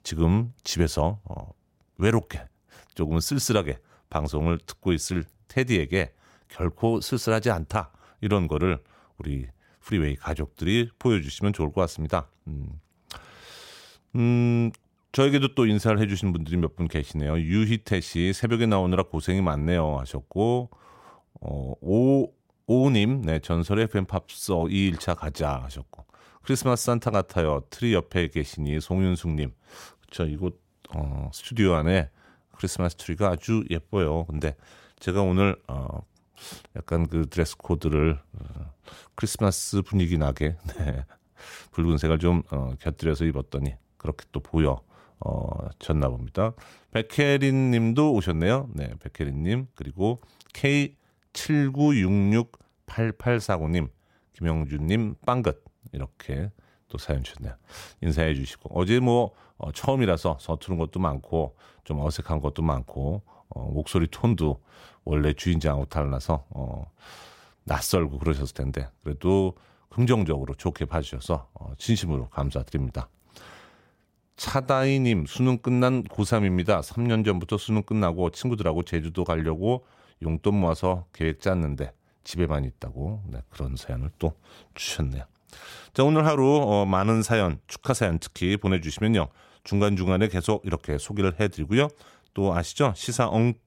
지금 집에서, 어, 외롭게, 조금 쓸쓸하게 방송을 듣고 있을 테디에게 결코 쓸쓸하지 않다. 이런 거를 우리 프리웨이 가족들이 보여주시면 좋을 것 같습니다. 음, 음 저에게도 또 인사를 해주신 분들이 몇분 계시네요. 유희태씨 새벽에 나오느라 고생이 많네요. 하셨고, 어, 오, 오님네 전설의 팬팝스 2일차 가자 하셨고 크리스마스 산타 같아요. 트리 옆에 계시니 송윤숙님. 그렇죠, 이곳 어, 스튜디오 안에 크리스마스 트리가 아주 예뻐요. 근데 제가 오늘 어, 약간 그 드레스코드를 어, 크리스마스 분위기 나게 네, 붉은색을 좀 어, 곁들여서 입었더니 그렇게 또 보여졌나 어, 봅니다. 백혜린님도 오셨네요. 네 백혜린님, 그리고 K 79668845님, 김영준님, 빵긋. 이렇게 또 사연 주셨네요. 인사해 주시고. 어제 뭐, 처음이라서 서투른 것도 많고, 좀 어색한 것도 많고, 목소리 톤도 원래 주인장하고 달라서, 낯설고 그러셨을 텐데, 그래도 긍정적으로 좋게 봐주셔서, 진심으로 감사드립니다. 차다희님 수능 끝난 고3입니다. 3년 전부터 수능 끝나고 친구들하고 제주도 가려고 용돈 모아서 계획 짰는데 집에만 있다고, 네, 그런 사연을 또 주셨네요. 자, 오늘 하루, 많은 사연, 축하 사연 특히 보내주시면요. 중간중간에 계속 이렇게 소개를 해드리고요. 또 아시죠? 시사